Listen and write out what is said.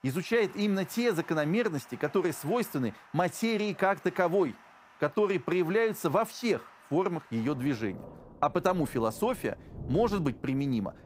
изучает именно те закономерности, которые свойственны материи как таковой, которые проявляются во всех формах ее движения. А потому философия может быть применима